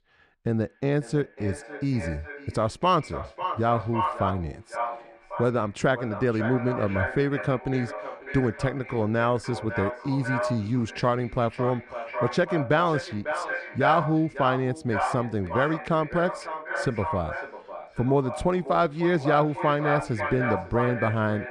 And the answer is easy. It's our sponsor, Yahoo Finance. Whether I'm tracking the daily movement of my favorite companies, doing technical analysis with their easy to use charting platform, or checking balance sheets, Yahoo Finance makes something very complex, simplified. For more than 25 years, Yahoo Finance has been the brand behind